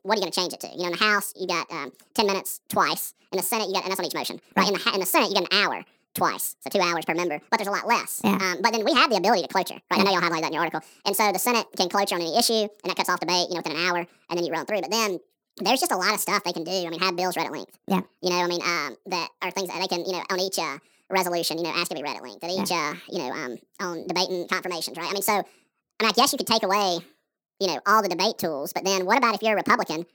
what are you going to change it to? You know, in the House, you've got um, 10 minutes twice. In the Senate, you got, and that's on each motion, right? right? In, the ha- in the Senate, you got an hour twice. So two hours per member. But there's a lot less. Yeah. Um, but then we have the ability to cloture. Right. Yeah. I know y'all highlighted that in your article. And so the Senate can cloture on any issue and that cuts off debate, you know, within an hour and then you run through. But then there's just a lot of stuff they can do. I mean, have bills read at length. Yeah. You know, I mean, um, that are things that they can, you know, on each uh resolution, you know, ask it to be read at length. At each yeah. uh, you know, um on debating confirmations, right? I mean, so I mean, I guess you could take away you know all the debate tools, but then what about if you're a Republican